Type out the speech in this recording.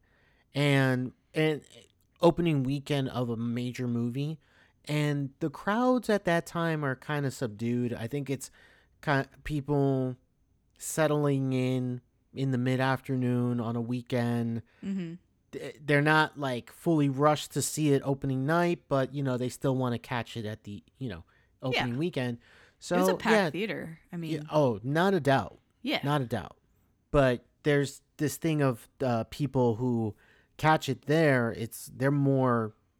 and and opening weekend of a major movie, and the crowds at that time are kind of subdued. I think it's, people, settling in in the mid afternoon on a weekend. Mm -hmm. They're not like fully rushed to see it opening night, but you know they still want to catch it at the you know opening weekend. So it's a packed theater. I mean, oh, not a doubt. Yeah, not a doubt, but there's this thing of uh, people who catch it there it's they're more